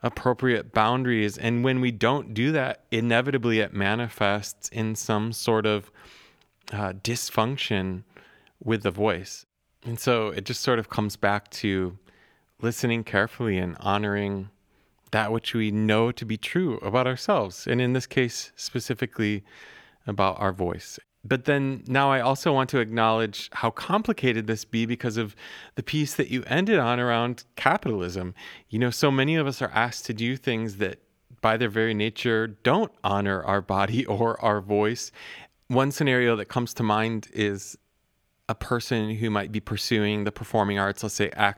Appropriate boundaries, and when we don't do that, inevitably it manifests in some sort of uh, dysfunction with the voice. And so it just sort of comes back to listening carefully and honoring that which we know to be true about ourselves, and in this case, specifically about our voice but then now i also want to acknowledge how complicated this be because of the piece that you ended on around capitalism you know so many of us are asked to do things that by their very nature don't honor our body or our voice one scenario that comes to mind is a person who might be pursuing the performing arts let's say